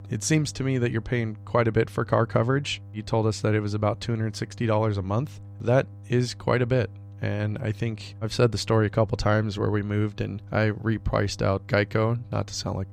It seems to me that you're paying quite a bit for car coverage. You told us that it was about $260 a month. That is quite a bit. And I think I've said the story a couple times where we moved and I repriced out Geico, not to sound